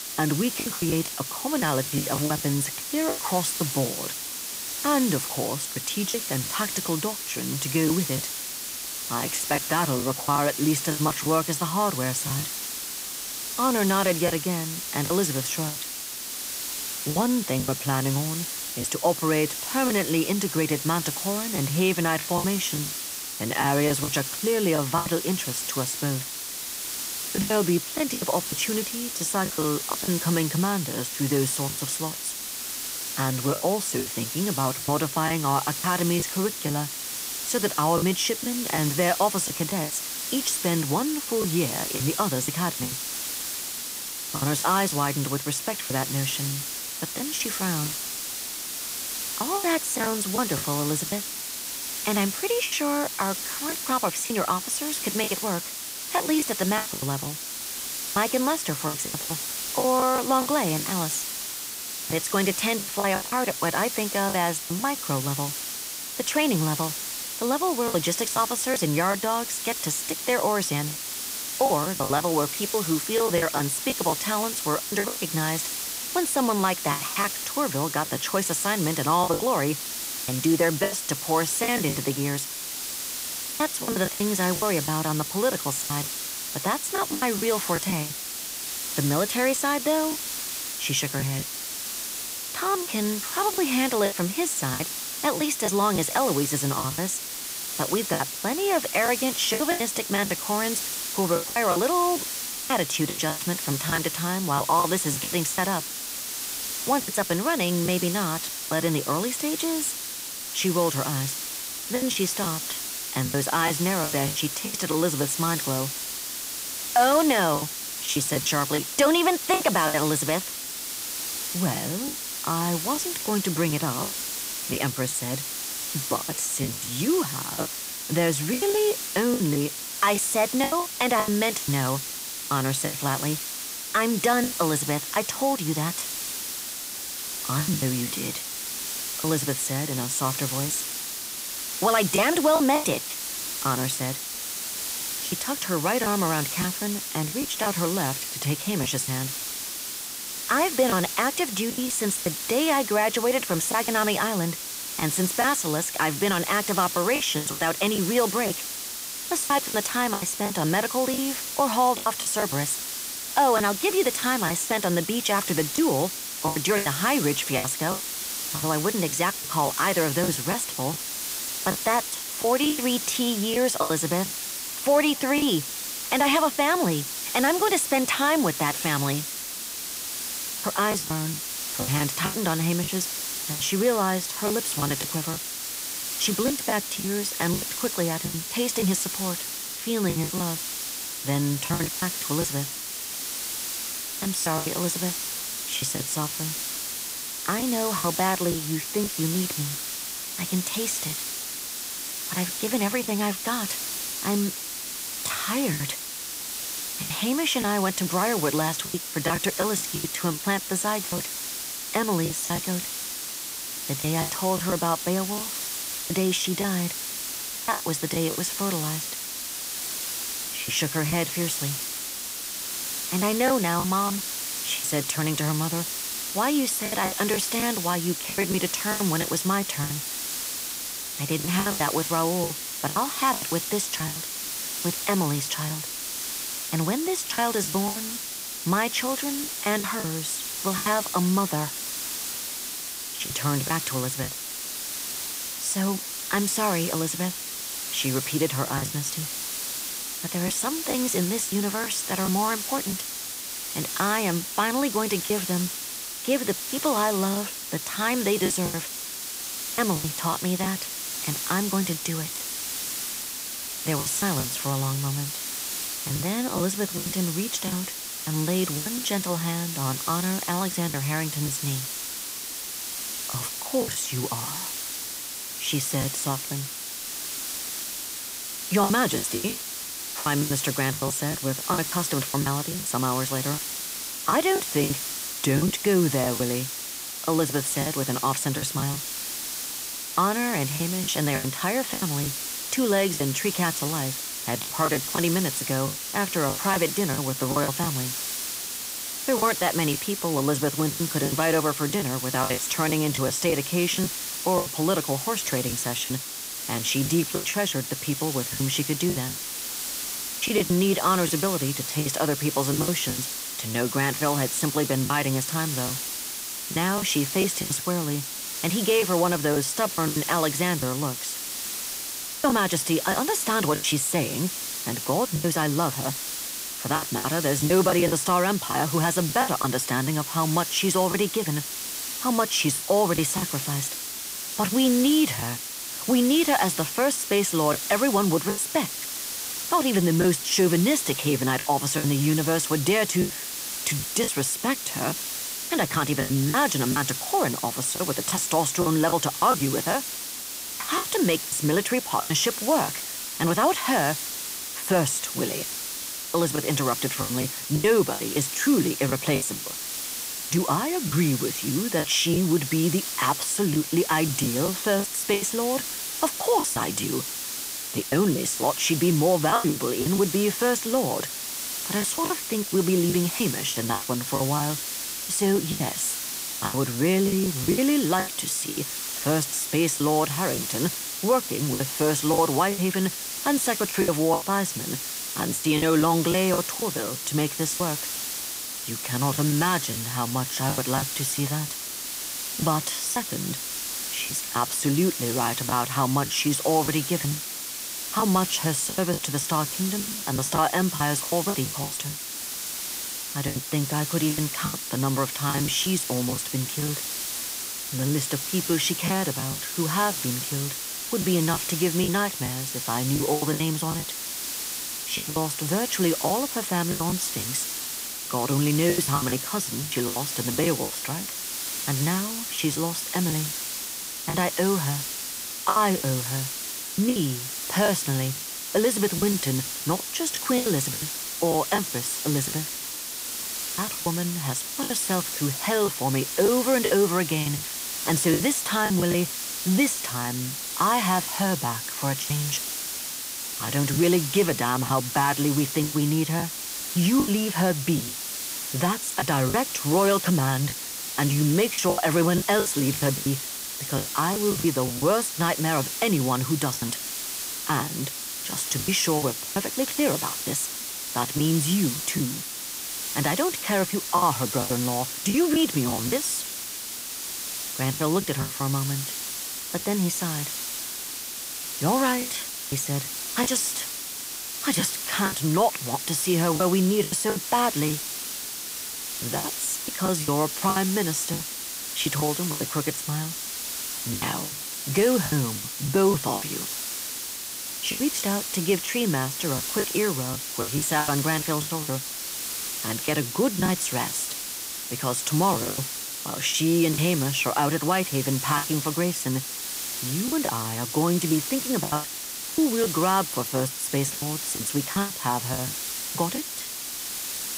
And we can create a commonality of weapons clear across the board. And, of course, strategic and tactical doctrine to go with it. I expect that'll require at least as much work as the hardware side." Honor nodded yet again, and Elizabeth shrugged. One thing we're planning on is to operate permanently integrated Manticoran and Havenite formations in areas which are clearly of vital interest to us both. There'll be plenty of opportunity to cycle up and coming commanders through those sorts of slots. And we're also thinking about modifying our academy's curricula so that our midshipmen and their officer cadets each spend one full year in the other's academy. Honor's eyes widened with respect for that notion, but then she frowned. All that sounds wonderful, Elizabeth, and I'm pretty sure our current crop of senior officers could make it work at least at the macro level mike and lester for example or longley and alice but it's going to tend to fly apart at what i think of as the micro level the training level the level where logistics officers and yard dogs get to stick their oars in or the level where people who feel their unspeakable talents were underrecognized when someone like that hack tourville got the choice assignment and all the glory can do their best to pour sand into the gears that's one of the things I worry about on the political side, but that's not my real forte. The military side, though? She shook her head. Tom can probably handle it from his side, at least as long as Eloise is in office, but we've got plenty of arrogant, chauvinistic Manticorans who'll require a little attitude adjustment from time to time while all this is getting set up. Once it's up and running, maybe not, but in the early stages? She rolled her eyes. Then she stopped. And those eyes narrowed as she tasted Elizabeth's mind glow. Oh, no, she said sharply. Don't even think about it, Elizabeth. Well, I wasn't going to bring it up, the Empress said. But since you have, there's really only I said no, and I meant no, Honor said flatly. I'm done, Elizabeth. I told you that. I know you did, Elizabeth said in a softer voice. Well, I damned well meant it, Honor said. She tucked her right arm around Catherine and reached out her left to take Hamish's hand. I've been on active duty since the day I graduated from Saganami Island, and since Basilisk I've been on active operations without any real break, aside from the time I spent on medical leave or hauled off to Cerberus. Oh, and I'll give you the time I spent on the beach after the duel or during the High Ridge fiasco, although I wouldn't exactly call either of those restful. But that's forty three T years, Elizabeth. Forty three! And I have a family, and I'm going to spend time with that family. Her eyes burned, her hand tightened on Hamish's, and she realized her lips wanted to quiver. She blinked back tears and looked quickly at him, tasting his support, feeling his love, then turned back to Elizabeth. I'm sorry, Elizabeth, she said softly. I know how badly you think you need me, I can taste it. But I've given everything I've got. I'm tired. And Hamish and I went to Briarwood last week for Dr. Illescue to implant the zygote Emily's zygote. The day I told her about Beowulf, the day she died, that was the day it was fertilized. She shook her head fiercely. And I know now, Mom, she said, turning to her mother, why you said I'd understand why you carried me to term when it was my turn. I didn't have that with Raoul, but I'll have it with this child, with Emily's child. And when this child is born, my children and hers will have a mother. She turned back to Elizabeth. So I'm sorry, Elizabeth, she repeated, her eyes misty, but there are some things in this universe that are more important, and I am finally going to give them, give the people I love, the time they deserve. Emily taught me that. And I'm going to do it. There was silence for a long moment, and then Elizabeth Winton reached out and laid one gentle hand on Honor Alexander Harrington's knee. Of course you are, she said softly. Your Majesty, Prime Minister Granville said with unaccustomed formality some hours later, I don't think. Don't go there, Willie, Elizabeth said with an off center smile. Honor and Hamish and their entire family, two legs and tree cats alike, had departed twenty minutes ago after a private dinner with the royal family. There weren't that many people Elizabeth Winton could invite over for dinner without its turning into a state occasion or a political horse trading session, and she deeply treasured the people with whom she could do that. She didn't need Honor's ability to taste other people's emotions to know Grantville had simply been biding his time, though. Now she faced him squarely and he gave her one of those stubborn alexander looks your majesty i understand what she's saying and god knows i love her for that matter there's nobody in the star empire who has a better understanding of how much she's already given how much she's already sacrificed but we need her we need her as the first space lord everyone would respect not even the most chauvinistic havenite officer in the universe would dare to to disrespect her and I can't even imagine a Manticoran officer with a testosterone level to argue with her. We have to make this military partnership work, and without her, first Willie, Elizabeth interrupted firmly, nobody is truly irreplaceable. Do I agree with you that she would be the absolutely ideal First Space Lord? Of course I do. The only slot she'd be more valuable in would be First Lord. But I sort of think we'll be leaving Hamish in that one for a while. So, yes, I would really, really like to see First Space Lord Harrington working with First Lord Whitehaven and Secretary of War Theismann and CNO Longley or Tourville to make this work. You cannot imagine how much I would like to see that. But, second, she's absolutely right about how much she's already given, how much her service to the Star Kingdom and the Star Empire's already cost her. I don't think I could even count the number of times she's almost been killed. And the list of people she cared about who have been killed would be enough to give me nightmares if I knew all the names on it. She's lost virtually all of her family on Sphinx. God only knows how many cousins she lost in the Beowulf strike. And now she's lost Emily. And I owe her. I owe her. Me, personally. Elizabeth Winton, not just Queen Elizabeth or Empress Elizabeth. That woman has put herself through hell for me over and over again, and so this time, Willie, this time I have her back for a change. I don't really give a damn how badly we think we need her. You leave her be. That's a direct royal command, and you make sure everyone else leaves her be because I will be the worst nightmare of anyone who doesn't. And just to be sure we're perfectly clear about this, that means you too. And I don't care if you are her brother in law. Do you read me on this? Grantville looked at her for a moment, but then he sighed. You're right, he said. I just. I just can't not want to see her where we need her so badly. That's because you're a prime minister, she told him with a crooked smile. Now, go home, both of you. She reached out to give Tree Master a quick ear rub where he sat on Grantville's shoulder. And get a good night's rest, because tomorrow, while she and Hamish are out at Whitehaven packing for Grayson, you and I are going to be thinking about who we'll grab for first space lord, since we can't have her. Got it?